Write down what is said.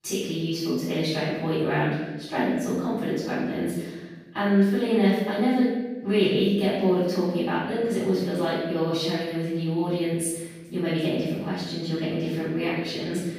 useful to illustrate a point around strengths or confidence gremlins. And funnily enough, I never Really get bored of talking about them because it always feels like you're sharing them with a new audience. You're maybe getting different questions, you're getting different reactions.